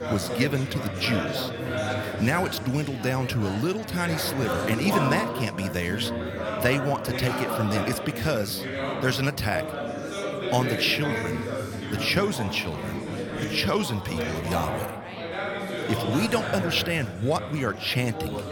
was given to the Jews? Now it's dwindled down to a little tiny sliver, and even that can't be theirs. They want to take it from them. It's because there's an attack on the children, the chosen children, the chosen people of Yahweh. If we don't understand what we are chanting,